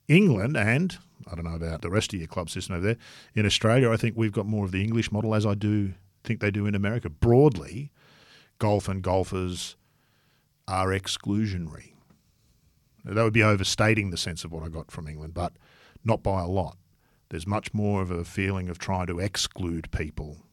England. And I don't know about the rest of your clubs, Sisson, there. In Australia, I think we've got more of the English model, as I do think they do in America. Broadly, golf and golfers are exclusionary. That would be overstating the sense of what I got from England, but not by a lot. There's much more of a feeling of trying to exclude people.